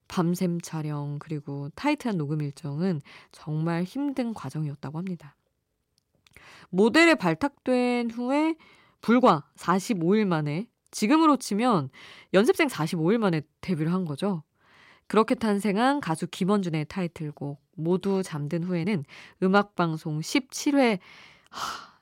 밤샘 촬영 그리고 타이트한 녹음 일정은 정말 힘든 과정이었다고 합니다 모델에 발탁된 후에 불과 45일 만에, 지금으로 치면 연습생 45일 만에 데뷔를 한 거죠. 그렇게 탄생한 가수 김원준의 타이틀곡, 모두 잠든 후에는 음악방송 17회, 하,